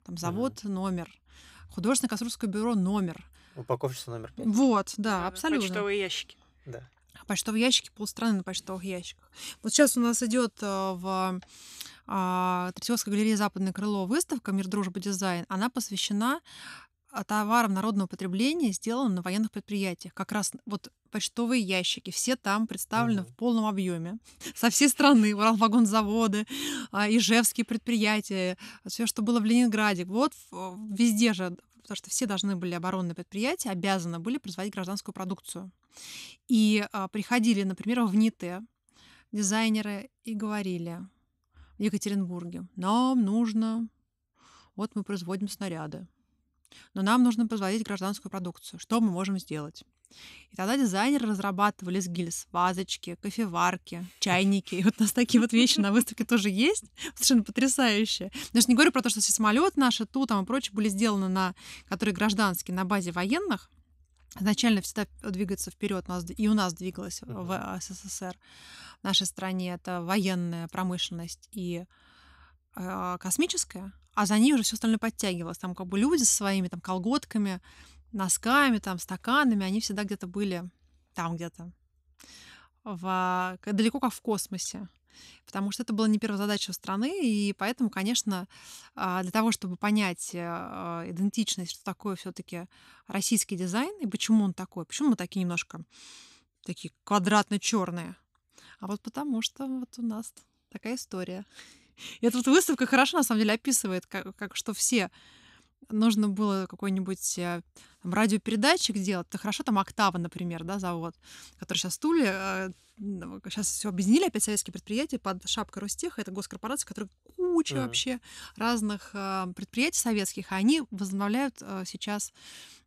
Там завод, угу. номер, художественное конструкторское бюро номер. Упаковчик номер, пять. Вот, да, а абсолютно. Почтовые ящики. Да. Почтовые ящики, полстраны на почтовых ящиках. Вот сейчас у нас идет в Третьевской галерее Западное Крыло выставка Мир, дружба, дизайн, она посвящена товаров народного потребления сделано на военных предприятиях. Как раз вот почтовые ящики, все там представлены uh-huh. в полном объеме. Со всей страны. Уралвагонзаводы, Ижевские предприятия, все, что было в Ленинграде. вот Везде же, потому что все должны были, оборонные предприятия обязаны были производить гражданскую продукцию. И а, приходили, например, в НИТЭ дизайнеры и говорили в Екатеринбурге, нам нужно, вот мы производим снаряды. Но нам нужно позвонить гражданскую продукцию. Что мы можем сделать? И тогда дизайнеры разрабатывали с гильз вазочки, кофеварки, чайники. И вот у нас такие вот вещи на выставке тоже есть совершенно потрясающие. Я же не говорю про то, что все самолеты наши, ту там и прочее были сделаны на которые гражданские на базе военных изначально всегда двигаться вперед, и у нас двигалась в СССР. в нашей стране это военная промышленность и космическая а за ней уже все остальное подтягивалось. Там как бы люди со своими там, колготками, носками, там, стаканами, они всегда где-то были там где-то, в... далеко как в космосе. Потому что это была не первая задача у страны, и поэтому, конечно, для того, чтобы понять идентичность, что такое все таки российский дизайн, и почему он такой, почему мы такие немножко такие квадратно черные, а вот потому что вот у нас такая история. И эта вот выставка хорошо на самом деле описывает, как, как что все нужно было какой-нибудь там, радиопередатчик сделать. Это хорошо, там Октава, например, да, завод, который сейчас стулья, э, сейчас все объединили опять советские предприятия под шапкой РосТеха. Это госкорпорация, которая куча mm-hmm. вообще разных э, предприятий советских, а они возобновляют э, сейчас